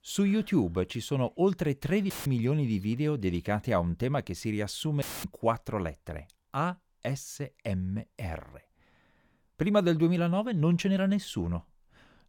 Su YouTube ci sono oltre 13 milioni di video dedicati a un tema che si riassume quattro lettere, A-S-M-R. Prima del 2009 non ce n'era nessuno.